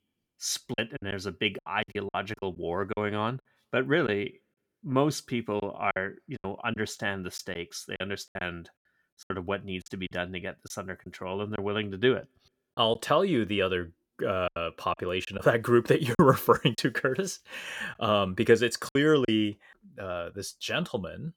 split and there's a big ideological war going on but really most people are you know understand the stakes they understand sort of what needs to be done to get this under control and they're willing to do it i'll tell you the other uh, population of that group that you're referring to curtis um, because it's clearly uh, this gentleman